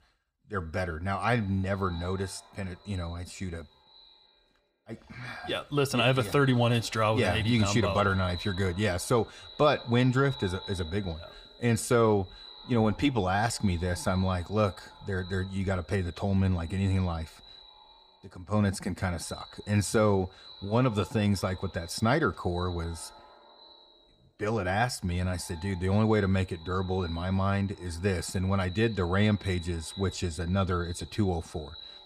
they're better. Now I've never noticed. You know, I shoot a. I, yeah, listen, yeah, I have yeah. a 31 inch draw. with Yeah, an 80 you can combo. shoot a butter knife. You're good. Yeah. So, but wind drift is a, is a big one. Yeah. And so, you know, when people ask me this, I'm like, look, there, you got to pay the tollman like anything in life. The components can kind of suck. And so, one of the things like with that Snyder core was. Bill had asked me, and I said, "Dude, the only way to make it durable in my mind is this." And when I did the Rampages, which is another, it's a two hundred four,